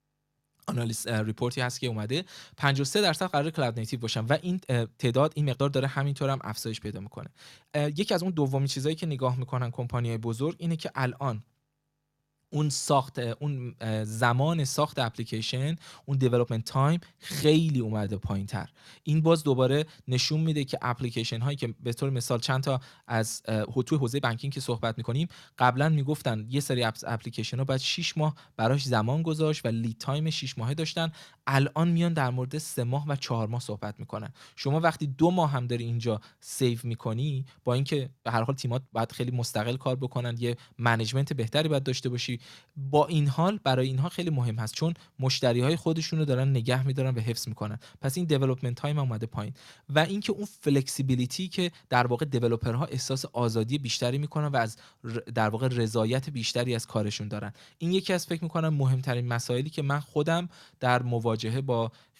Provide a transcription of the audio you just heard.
آنالیز ریپورتی هست که اومده 53 درصد قرار کلاب نیتیو باشن و این تعداد این مقدار داره همینطور هم افزایش پیدا میکنه یکی از اون دومی چیزهایی که نگاه میکنن کمپانی بزرگ اینه که الان اون ساخت اون زمان ساخت اپلیکیشن اون development تایم خیلی اومده پایین تر این باز دوباره نشون میده که اپلیکیشن هایی که به طور مثال چند تا از تو حوزه بانکینگ که صحبت می قبلا میگفتن یه سری اپس اپلیکیشن ها بعد 6 ماه براش زمان گذاشت و لی تایم 6 ماهه داشتن الان میان در مورد 3 ماه و 4 ماه صحبت میکنن شما وقتی دو ماه هم داری اینجا سیو میکنی با اینکه به هر حال تیمات باید خیلی مستقل کار بکنند یه منیجمنت بهتری باید داشته باشی با این حال برای اینها خیلی مهم هست چون مشتری های خودشونو دارن نگه میدارن و حفظ میکنن پس این دولپمنت تایم اومده پایین و اینکه اون فلکسیبیلیتی که در واقع ها احساس آزادی بیشتری میکنن و از ر... در واقع رضایت بیشتری از کارشون دارن این یکی از فکر میکنن مهمترین مسائلی که من خودم در مواجهه با